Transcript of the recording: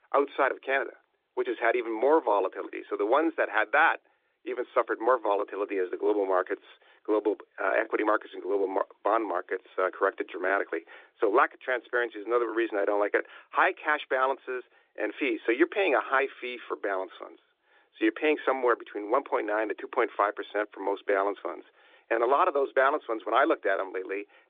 outside of Canada, which has had even more volatility. So the ones that had that even suffered more volatility as the global markets global uh, equity markets and global mar- bond markets uh, corrected dramatically. So lack of transparency is another reason i don 't like it. High cash balances and fees, so you 're paying a high fee for balance funds so you're paying somewhere between 1.9 to 2.5% for most balance funds and a lot of those balance funds when i looked at them lately